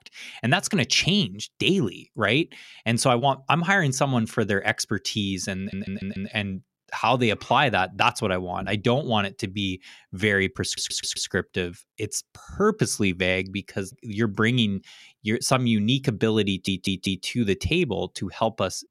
And that's going to change daily, right? And so I want I'm hiring someone for their expertise and and how they apply that. That's what I want. I don't want it to be very prescriptive. It's purposely vague because you're bringing your some unique ability to the table to help us